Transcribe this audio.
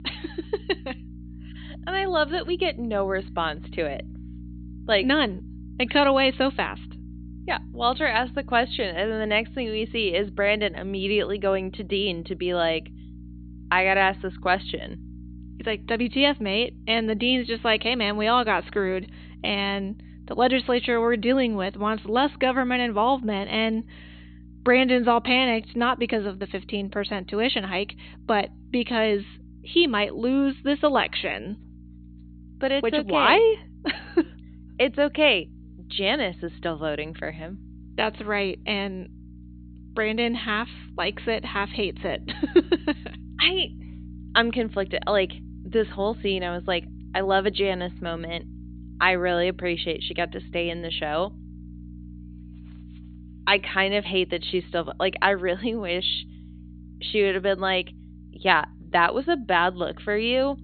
and I love that we get no response to it. Like none. It cut away so fast. Yeah. Walter asked the question and then the next thing we see is Brandon immediately going to Dean to be like, I gotta ask this question. He's like, WTF, mate. And the Dean's just like, Hey man, we all got screwed. And the legislature we're dealing with wants less government involvement, and Brandon's all panicked not because of the fifteen percent tuition hike, but because he might lose this election. But it's Which, okay. Why? it's okay. Janice is still voting for him. That's right. And Brandon half likes it, half hates it. I, I'm conflicted. Like this whole scene, I was like, I love a Janice moment. I really appreciate she got to stay in the show. I kind of hate that she's still, like, I really wish she would have been like, yeah, that was a bad look for you.